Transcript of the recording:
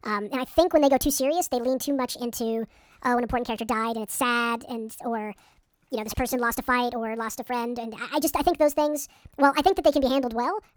and I think when they go too serious, they lean too much into, oh, an important character died and it's sad, and or, you know, this person lost a fight or lost a friend. And I, I just, I think those things. Well, I think that they can be handled well.